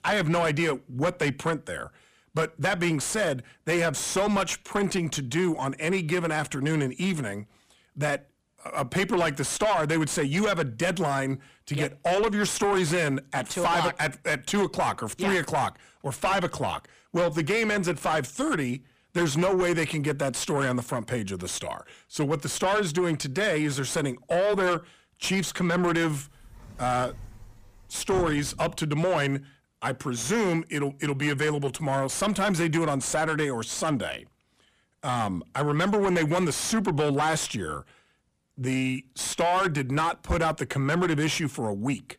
I have no idea what they print there. But that being said, they have so much printing to do on any given afternoon and evening that a paper like the star, they would say, you have a deadline to yep. get all of your stories at, in at, at five at, at two o'clock or three yeah. o'clock or five o'clock. Well, if the game ends at five thirty, there's no way they can get that story on the front page of the star. So what the star is doing today is they're sending all their chiefs commemorative uh, stories up to Des Moines. I presume it'll, it'll be available tomorrow. Sometimes they do it on Saturday or Sunday. Um, I remember when they won the super bowl last year, the star did not put out the commemorative issue for a week.